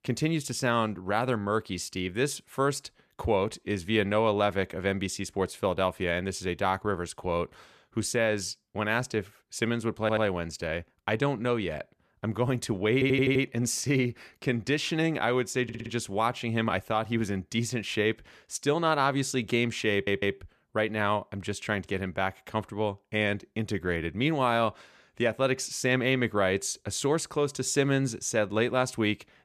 continues to sound rather murky. Steve, this first. Quote is via Noah Levick of NBC Sports Philadelphia. And this is a Doc Rivers quote who says, When asked if Simmons would play Wednesday, I don't know yet. I'm going to wait and see. Conditioning, I would say just watching him, I thought he was in decent shape. Still not obviously game shape. Right now, I'm just trying to get him back comfortable and integrated. Meanwhile, The Athletics' Sam Amick writes, A source close to Simmons said late last week